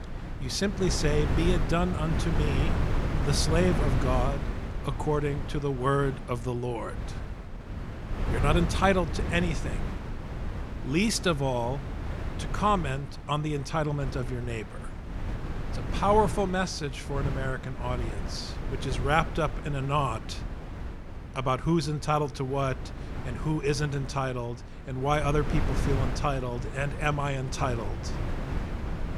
You simply say, Be it done unto me, the slave of God, according to the word of the Lord. You're not entitled to anything, least of all to comment on the entitlement of your neighbor. It's a powerful message for an American audience, which is wrapped up in a knot about who's entitled to what. And who isn't entitled, and why other people feel entitled, and am I entitled?